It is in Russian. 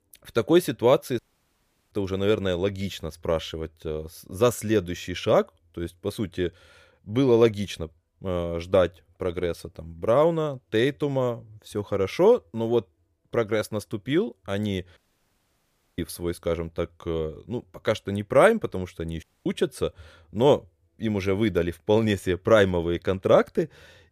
в такой ситуации, как-то уже, наверное, логично спрашивать за следующий шаг. То есть, по сути, было логично ждать прогресса там Брауна, Тейтума, все хорошо, но вот. Прогресс наступил, они вошли в свой, скажем так, ну, пока что не прайм, потому что они еще учатся, но им уже выдали вполне себе праймовые контракты.